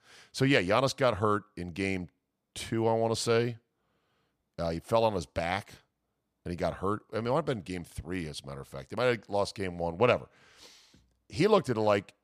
So, yeah, Giannis got hurt in game two, I want to say. Uh, he fell on his back and he got hurt. I mean, it might have been game three, as a matter of fact. He might have lost game one, whatever. He looked at it like,